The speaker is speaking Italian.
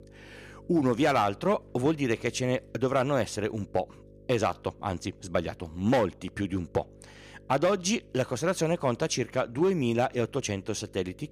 Uno via l'altro vuol dire che ce ne dovranno essere un po'. Esatto, anzi sbagliato, molti più di un po'. Ad oggi la costellazione conta circa 2800 satelliti